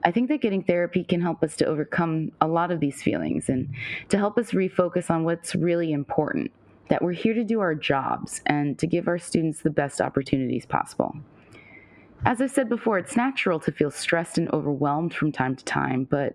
I think that getting therapy can help us to overcome a lot of these feelings and to help us refocus on what's really important. That we're here to do our jobs and to give our students the best opportunities possible. As I said before, it's natural to feel stressed and overwhelmed from time to time, but